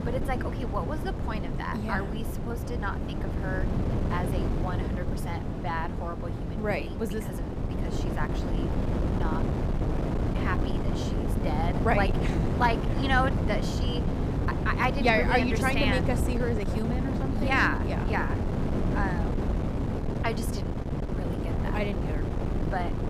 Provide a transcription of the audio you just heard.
but it's like okay what was the point of that yeah. are we supposed to not think of her as a 100% bad horrible human right. being was because it- of because she's actually not Happy that she's dead, right like, like you know that she. I, I didn't. Yeah. Really are you understand. trying to make us see her as a human or something? Yeah. Yeah. Yeah. Um, I just didn't really get that. I didn't either. But